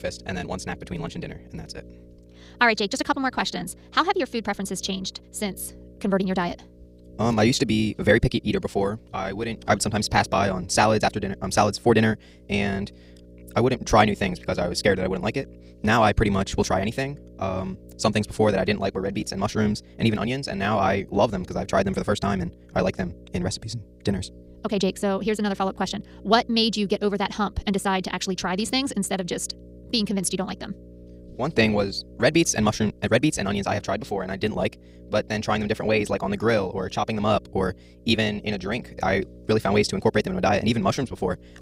and then one snack between lunch and dinner, and that's it. All right, Jake, just a couple more questions. How have your food preferences changed since converting your diet? Um, I used to be a very picky eater before. I wouldn't I would sometimes pass by on salads after dinner. Um salads for dinner and I wouldn't try new things because I was scared that I wouldn't like it. Now I pretty much will try anything. Um, some things before that I didn't like were red beets and mushrooms and even onions. And now I love them because I've tried them for the first time and I like them in recipes and dinners. Okay, Jake. So here's another follow up question What made you get over that hump and decide to actually try these things instead of just being convinced you don't like them? One thing was red beets and mushroom red beets and onions I have tried before and I didn't like but then trying them different ways like on the grill or chopping them up or even in a drink I really found ways to incorporate them in my diet and even mushrooms before